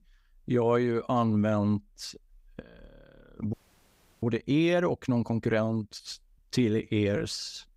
Jag har ju använt eh, både er och någon konkurrent till ers